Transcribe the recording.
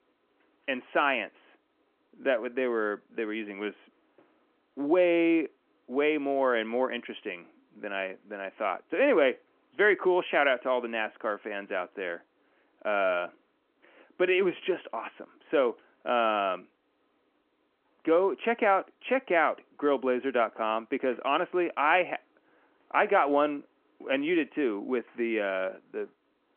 and science that they were they were using was way way more and more interesting than i than i thought so anyway very cool. Shout out to all the NASCAR fans out there. Uh, but it was just awesome. So um, go check out check out grillblazer.com because honestly, I ha- I got one and you did too with the uh the